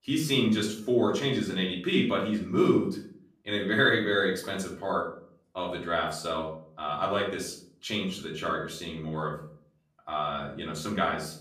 He's seen just four changes in ADP, but he's moved in a very, very expensive part of the draft. So uh, I like this change to the chart. You're seeing more of, uh, you know, some guys